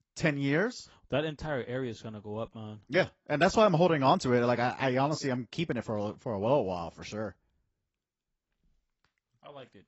Ten years. That entire area is gonna go up, man. Yeah, and that's why I'm holding on to it. Like I, I honestly, I'm keeping it for a, for a little while for sure. I liked it.